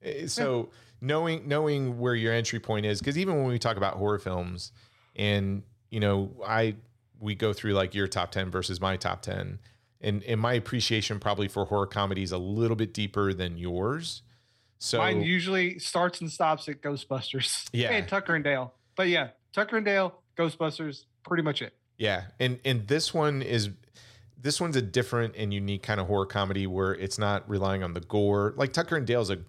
So knowing knowing where your entry point is, because even when we talk about horror films, and you know, I we go through like your top ten versus my top ten, and and my appreciation probably for horror comedy is a little bit deeper than yours. So mine usually starts and stops at Ghostbusters, yeah, and Tucker and Dale. But yeah, Tucker and Dale, Ghostbusters, pretty much it. Yeah, and and this one is. This one's a different and unique kind of horror comedy where it's not relying on the gore. Like Tucker and Dale's a,